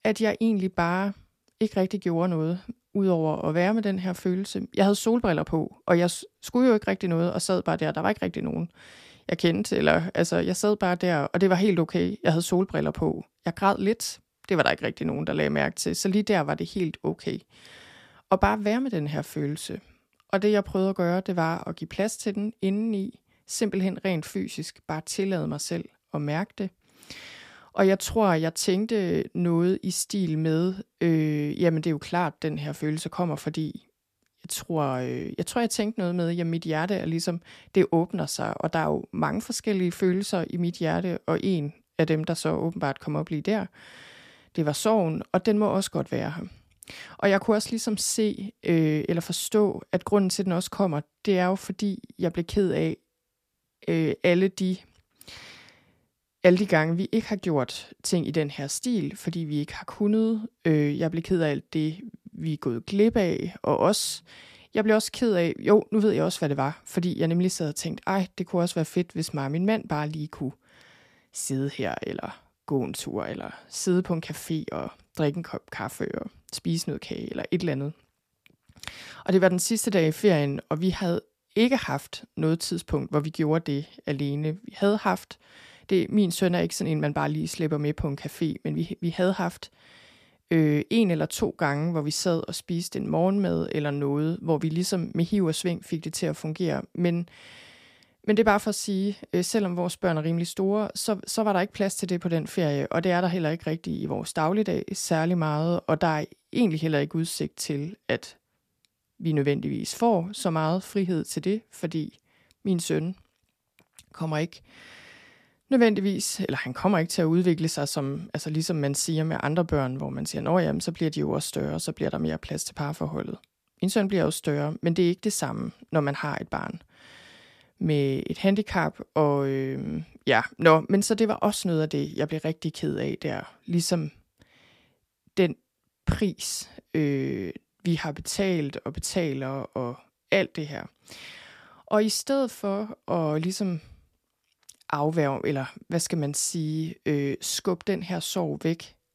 at jeg egentlig bare ikke rigtig gjorde noget, udover at være med den her følelse. Jeg havde solbriller på, og jeg skulle jo ikke rigtig noget, og sad bare der. Der var ikke rigtig nogen, jeg kendte. Eller, altså, jeg sad bare der, og det var helt okay. Jeg havde solbriller på. Jeg græd lidt. Det var der ikke rigtig nogen, der lagde mærke til. Så lige der var det helt okay. Og bare være med den her følelse. Og det, jeg prøvede at gøre, det var at give plads til den indeni, Simpelthen rent fysisk bare tillade mig selv at mærke det. Og jeg tror, jeg tænkte noget i stil med, øh, Jamen, det er jo klart, den her følelse kommer, fordi jeg tror, øh, jeg, tror jeg tænkte noget med, at mit hjerte er ligesom det åbner sig, og der er jo mange forskellige følelser i mit hjerte, og en af dem, der så åbenbart kommer og blive der. Det var sorgen, og den må også godt være her. Og jeg kunne også ligesom se øh, eller forstå, at grunden til at den også kommer. Det er jo, fordi jeg blev ked af, Øh, alle, de, alle de gange, vi ikke har gjort ting i den her stil, fordi vi ikke har kunnet. Øh, jeg blev ked af alt det, vi er gået glip af, og også, jeg blev også ked af, jo, nu ved jeg også, hvad det var, fordi jeg nemlig sad og tænkte, ej, det kunne også være fedt, hvis mig og min mand bare lige kunne sidde her, eller gå en tur, eller sidde på en café, og drikke en kop kaffe, og spise noget kage, eller et eller andet. Og det var den sidste dag i ferien, og vi havde ikke haft noget tidspunkt, hvor vi gjorde det alene. Vi havde haft. Det, min søn er ikke sådan en, man bare lige slipper med på en café, men vi, vi havde haft øh, en eller to gange, hvor vi sad og spiste en morgenmad eller noget, hvor vi ligesom med hive og sving fik det til at fungere. Men, men det er bare for at sige, øh, selvom vores børn er rimelig store, så, så var der ikke plads til det på den ferie, og det er der heller ikke rigtigt i vores dagligdag særlig meget, og der er egentlig heller ikke udsigt til, at vi nødvendigvis får så meget frihed til det, fordi min søn kommer ikke nødvendigvis, eller han kommer ikke til at udvikle sig, som altså ligesom man siger med andre børn, hvor man siger, nå, jamen, så bliver de jo også større, og så bliver der mere plads til parforholdet. Min søn bliver jo større, men det er ikke det samme, når man har et barn med et handicap. Og øh, ja, nå, men så det var også noget af det, jeg blev rigtig ked af der. Ligesom den pris, øh, vi har betalt og betaler og alt det her. Og i stedet for at ligesom afværge, eller hvad skal man sige, skub øh, skubbe den her sorg væk,